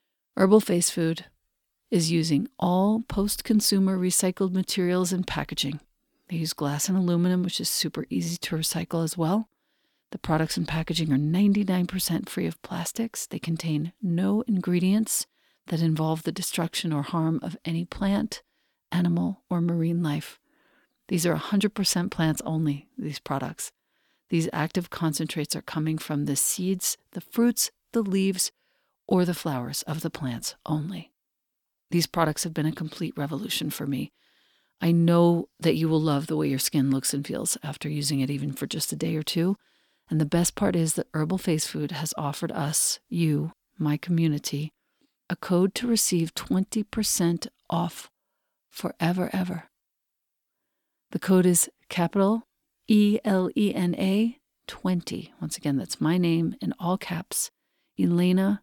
Herbal face food. Is using all post consumer recycled materials and packaging. They use glass and aluminum, which is super easy to recycle as well. The products and packaging are 99% free of plastics. They contain no ingredients that involve the destruction or harm of any plant, animal, or marine life. These are 100% plants only, these products. These active concentrates are coming from the seeds, the fruits, the leaves, or the flowers of the plants only. These products have been a complete revolution for me. I know that you will love the way your skin looks and feels after using it, even for just a day or two. And the best part is that Herbal Face Food has offered us, you, my community, a code to receive 20% off forever, ever. The code is capital E L E N A 20. Once again, that's my name in all caps, Elena